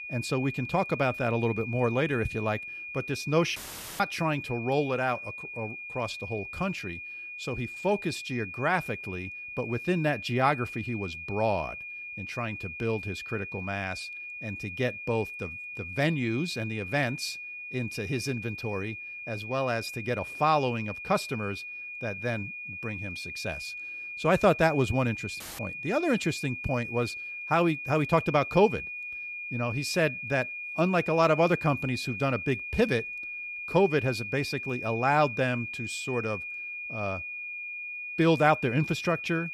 And so, we can talk about that a little bit more later if you like. But this notion not trying to roll it out ac- across the whole country. So he focused geographically, but within that geography, he was broad in trying to build his critical mass and to get both the the venues and the events into his inventory, as well as to get a following of customers that then bring him success. So I thought that was one interesting point. The other interesting point was how he how he talked about COVID. You know, he said that unlike a lot of other companies who've done a big pivot, COVID has basically allowed them to sort of uh, Build out their infrastructure,